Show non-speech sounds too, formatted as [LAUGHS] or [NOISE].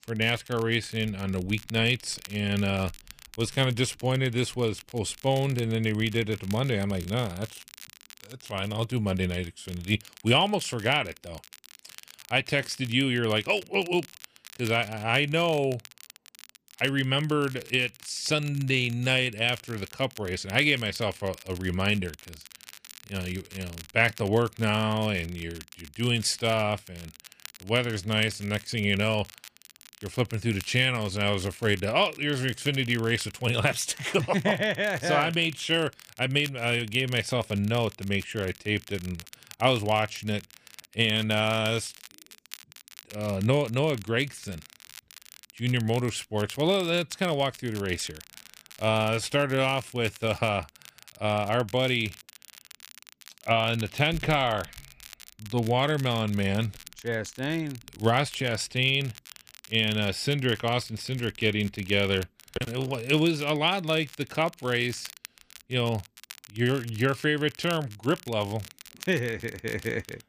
for NASCAR racing on the weeknights and uh was kind of disappointed this was postponed and then they redid it to Monday. I'm like, nah, no, that's that's fine. I'll do Monday night Xfinity. We almost forgot it though. I texted you. You're like, oh, whoop, oh, oh, because I I know, I remembered it Sunday night after the Cup race, and I gave myself a, a reminder because you know you you know back to work now, and you're you're doing stuff, and the weather's nice, and next thing you know you're flipping through the channels and i was afraid to oh here's an infinity race of 20 laps to go. [LAUGHS] so i made sure i made i gave myself a note to make sure i taped it and i was watching it and uh, uh noah, noah gregson junior motorsports well let's kind of walk through the race here uh started off with uh, uh our buddy uh in the ten car the watermelon man chastain ross chastain and Cindric, uh, Austin Cindric getting together. And it, it was a lot like the Cup race, you know. Your your favorite term, grip level.